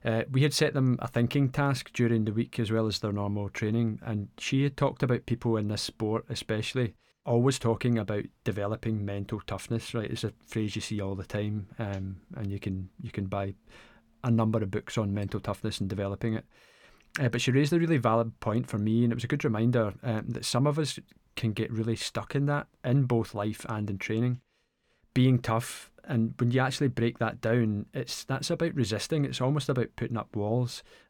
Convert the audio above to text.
Uh, we had set them a thinking task during the week as well as their normal training. And she had talked about people in this sport, especially. Always talking about developing mental toughness, right? It's a phrase you see all the time, um, and you can you can buy a number of books on mental toughness and developing it. Uh, but she raised a really valid point for me, and it was a good reminder um, that some of us can get really stuck in that in both life and in training. Being tough, and when you actually break that down, it's that's about resisting. It's almost about putting up walls.